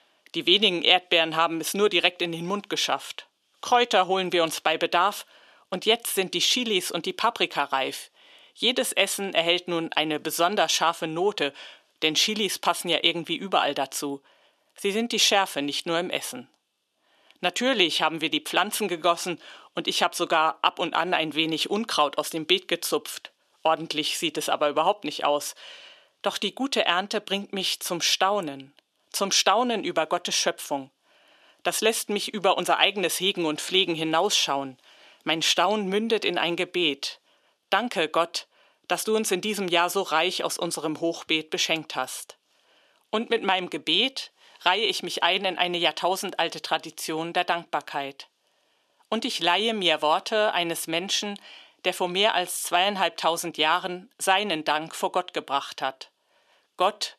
Die wenigen Erdbeeren haben es nur direkt in den Mund geschafft. Kräuter holen wir uns bei Bedarf, und jetzt sind die Chilis und die Paprika reif. Jedes Essen erhält nun eine besonders scharfe Note, denn Chilis passen ja irgendwie überall dazu. Sie sind die Schärfe nicht nur im Essen. Natürlich haben wir die Pflanzen gegossen, und ich habe sogar ab und an ein wenig Unkraut aus dem Beet gezupft. Ordentlich sieht es aber überhaupt nicht aus. Doch die gute Ernte bringt mich zum Staunen, zum Staunen über Gottes Schöpfung. Das lässt mich über unser eigenes Hegen und Pflegen hinausschauen. Mein Staun mündet in ein Gebet. Danke, Gott, dass du uns in diesem Jahr so reich aus unserem Hochbeet beschenkt hast. Und mit meinem Gebet reihe ich mich ein in eine jahrtausendalte Tradition der Dankbarkeit. Und ich leihe mir Worte eines Menschen, der vor mehr als zweieinhalbtausend Jahren seinen Dank vor Gott gebracht hat. Gott,